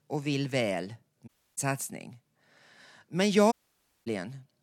och vill väl med satsning. Men jag personligen,